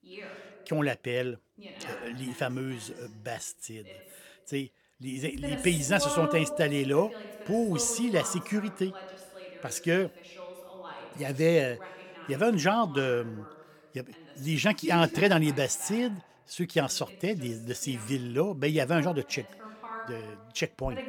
qu'on l'appelle. Euh, les fameuses bastides. Les, les paysans se sont installés là pour aussi la sécurité. Parce que y il avait, y avait un genre de... Y avait, les gens qui entraient dans les bastides, ceux qui en sortaient des, de ces villes-là, il ben, y avait un genre de checkpoint, de